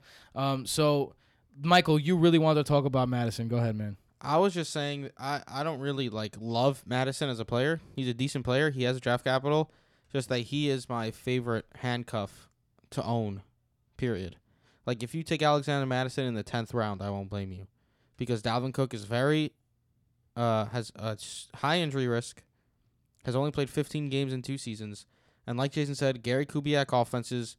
Um, so, Michael, you really wanted to talk about Madison. Go ahead, man. I was just saying, I I don't really like love Madison as a player. He's a decent player. He has a draft capital. Just that he is my favorite handcuff to own. Period. Like, if you take Alexander Madison in the tenth round, I won't blame you, because Dalvin Cook is very. Uh, has a high injury risk, has only played fifteen games in two seasons, and like Jason said, Gary Kubiak offenses